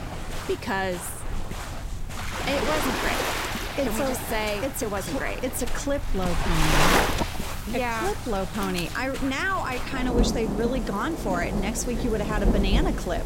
Because it wasn't great. Can it's we a, just say it's it a wasn't cl- great? It's a clip low pony. Yeah. A clip low pony. I Now I kind of wish they'd really gone for it. Next week you would have had a banana